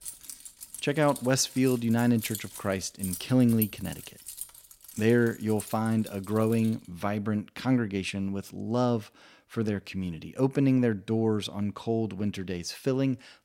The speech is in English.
check out westfield united church of christ in killingley, connecticut. there you'll find a growing, vibrant congregation with love for their community, opening their doors on cold winter days filling